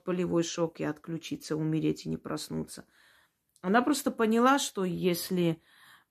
болевой шок и отключиться, умереть и не проснуться. Она просто поняла, что если